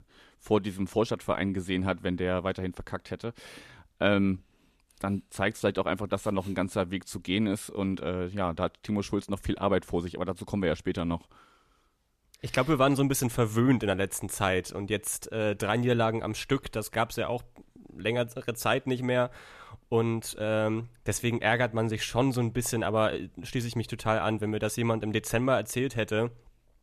vor diesem Vorstadtverein gesehen hat, wenn der weiterhin verkackt hätte, ähm, dann zeigt es vielleicht auch einfach, dass da noch ein ganzer Weg zu gehen ist und äh, ja, da hat Timo Schulz noch viel Arbeit vor sich, aber dazu kommen wir ja später noch. Ich glaube, wir waren so ein bisschen verwöhnt in der letzten Zeit. Und jetzt äh, drei Niederlagen am Stück, das gab es ja auch längere Zeit nicht mehr. Und ähm, deswegen ärgert man sich schon so ein bisschen. Aber schließe ich mich total an, wenn mir das jemand im Dezember erzählt hätte